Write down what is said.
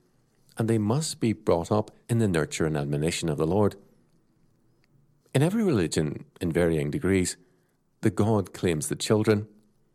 and they must be brought up in the nurture and admonition of the Lord. In every religion, in varying degrees, the god claims the children,